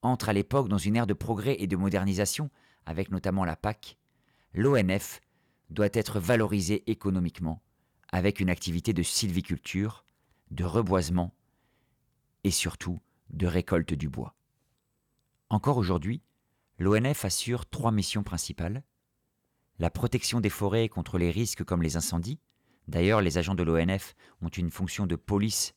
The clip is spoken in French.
entre à l'époque dans une ère de progrès et de modernisation, avec notamment la PAC, l'ONF doit être valorisée économiquement, avec une activité de sylviculture, de reboisement et surtout de récolte du bois. Encore aujourd'hui, l'ONF assure trois missions principales. La protection des forêts contre les risques comme les incendies, d'ailleurs, les agents de l'ONF ont une fonction de police